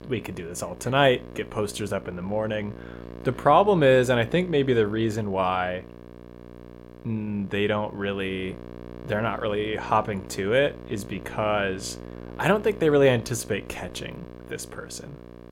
we could do this all tonight, get posters up in the morning. The problem is, and I think maybe the reason why they don't really, they're not really hopping to it, is because I don't think they really anticipate catching this person.